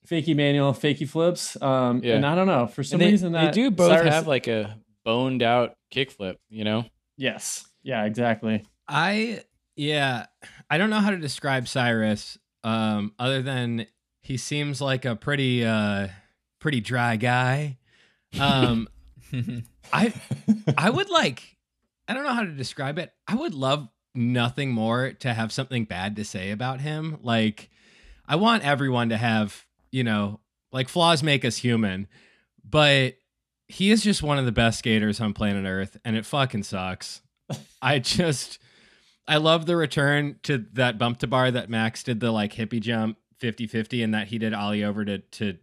Fakey manual, fakey flips. Um yeah. and I don't know. For some they, reason that they do both Cyrus have like a boned out kickflip, you know? Yes. Yeah, exactly. I yeah, I don't know how to describe Cyrus um other than he seems like a pretty uh pretty dry guy. Um I I would like I don't know how to describe it. I would love nothing more to have something bad to say about him. Like I want everyone to have you know, like flaws make us human, but he is just one of the best skaters on planet Earth and it fucking sucks. I just I love the return to that bump to bar that Max did the like hippie jump 50 50 and that he did Ollie over to to